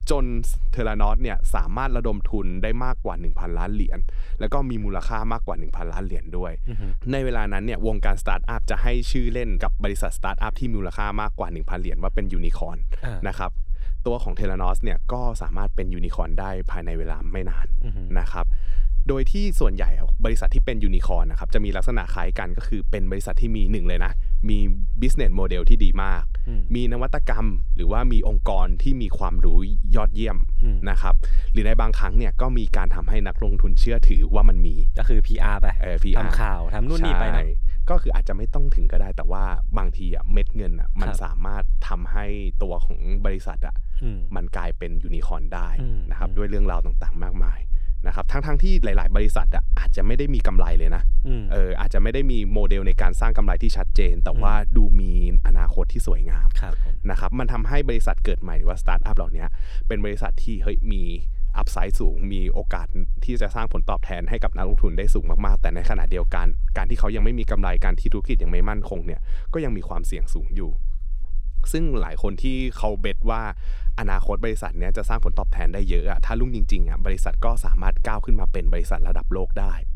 จนเทเลนอสเนี่ยสามารถระดมทุนได้มากกว่า1,000ล้านเหรียญแล้วก็มีมูลค่ามากกว่า1,000ล้านเหรียญด้วยในเวลานั้นเนี่ยวงการสตาร์ทอัพจะให้ชื่อเล่นกับบริษัทสตาร์ทอัพที่มูลค่ามากกว่า1,000เหรียญว่าเป็นยูนิคอนนะครับตัวของเทเลนอสเนี่ยก็สามารถเป็นยูนิคอนได้ภายในเวลาไม่นานนะครับโดยที่ส่วนใหญ่บริษัทที่เป็นยูนิคอนนะครับจะมีลักษณะคล้ายกันก็คือเป็นบริษัทที่มีหนึ่งเลยนะมีบิสเนสโมเดลที่ดีมากมีนวัตรกรรมหรือว่ามีองค์กรที่มีความรู้ยอดเยี่ยมนะครับหรือในบางครั้งเนี่ยก็มีการทําให้นักลงทุนเชื่อถือว่ามันมีก็คือ p ีอาร์ไป PR. ทำข่าวทานู่นนี่ไปนก็คืออาจจะไม่ต้องถึงก็ได้แต่ว่าบางทีอะ่ะเม็ดเงินอ่ะมันสามารถทําให้ตัวของบริษัทอะ่ะมันกลายเป็นยูนิคอนได้นะครับด้วยเรื่องราวต่างๆมากมายนะครับทั้งๆที่หลายๆบริษัทอาจจะไม่ได้มีกําไรเลยนะเอออาจจะไม่ได้มีโมเดลในการสร้างกําไรที่ชัดเจนแต่ว่าดูมีอนาคตที่สวยงามนะครับมันทําให้บริษัทเกิดใหม่หรือว่าสตาร์ทอัพเหล่านี้เป็นบริษัทที่เฮ้ยมีอัพไซด์สูงมีโอกาสที่จะสร้างผลตอบแทนให้กับนักลงทุนได้สูงมากๆแต่ในขณะเดียวกันการที่เขายังไม่มีกําไรการที่ธุรกิจยังไม่มั่นคงเนี่ยก็ยังมีความเสี่ยงสูงอยู่ซึ่งหลายคนที่เขาเบ็ดว่าอนาคตบริษัทนี้จะสร้างผลตอบแทนได้เยอะอะถ้าลุ่งจริงๆอะบริษัทก็สามารถก้าวขึ้นมาเป็นบริษัทระดับโลกไ